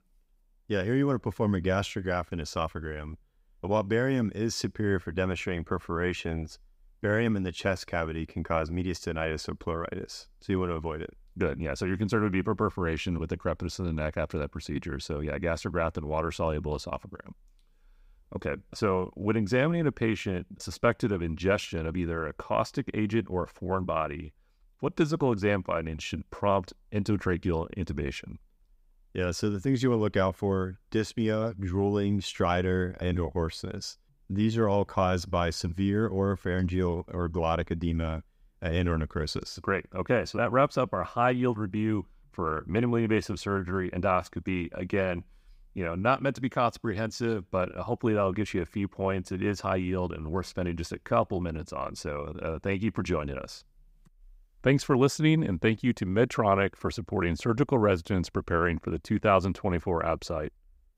yeah here you want to perform a gastrograph and esophagram but while barium is superior for demonstrating perforations Barium in the chest cavity can cause mediastinitis or pleuritis, so you want to avoid it. Good, yeah. So your concern would be for perforation with the crepitus in the neck after that procedure. So yeah, gastrograph and water-soluble esophagram. Okay, so when examining a patient suspected of ingestion of either a caustic agent or a foreign body, what physical exam findings should prompt endotracheal intubation? Yeah, so the things you want to look out for, dyspnea, drooling, strider, and hoarseness these are all caused by severe oropharyngeal or glottic edema and or necrosis great okay so that wraps up our high yield review for minimally invasive surgery endoscopy again you know not meant to be comprehensive but hopefully that'll get you a few points it is high yield and worth spending just a couple minutes on so uh, thank you for joining us thanks for listening and thank you to medtronic for supporting surgical residents preparing for the 2024 app site.